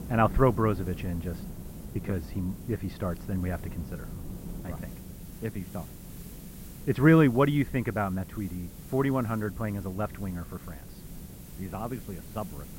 And I'll throw Brozovic in just because he, if he starts, then we have to consider him, I right. think. If he starts, it's really what do you think about Matuidi forty one hundred playing as a left winger for France? He's obviously a sub